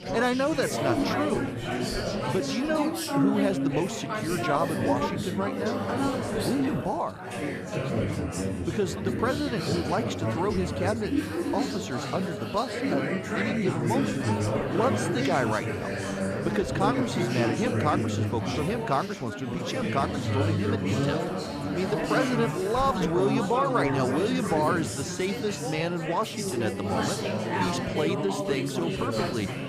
And I know that's not true, but do you know who has the most secure job in Washington right now? William Barr. Because the president, who likes to throw his cabinet officers under the bus at any given moment, loves the guy right now. Because Congress is mad at him. Congress is focused on him. Congress wants to impeach him. Congress is holding him in contempt. I mean, the president loves William Barr right now. William Barr is the safest man in Washington at the moment. He's played this thing so perfectly.